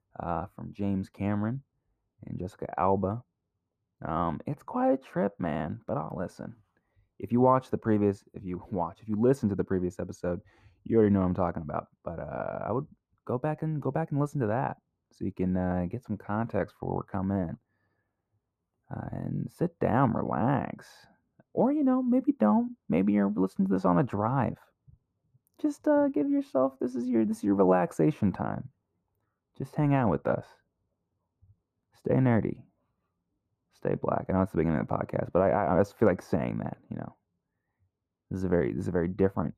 uh, from james cameron and jessica alba um, it's quite a trip man but i'll listen if you watch the previous if you watch if you listen to the previous episode you already know what i'm talking about but uh, i would go back and go back and listen to that so you can uh, get some context for we're coming in uh, and sit down relax or you know maybe don't maybe you're listening to this on a drive just uh, give yourself. This is your this is your relaxation time. Just hang out with us. Stay nerdy. Stay black. I know it's the beginning of the podcast, but I I just feel like saying that. You know, this is a very this is a very different